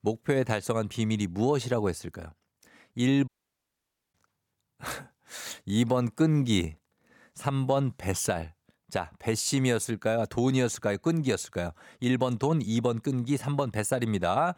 목표에 달성한 비밀이 무엇이라고 했을까요? 1번 2번 끈기, 3번 뱃살. 자 배심이었을까요 돈이었을까요 끈기였을까요 1번 돈 2번 끈기 3번 뱃살입니다